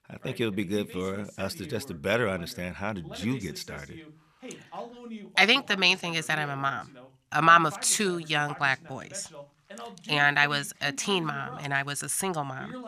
I think it'll be good for us to just to better understand how did you get started?": I think the main thing is that I'm a mom, a mom of two young black boys. And I was a teen mom and I was a single mom.